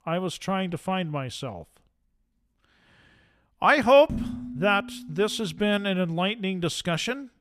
I was trying to find myself. I hope that this has been an enlightening discussion.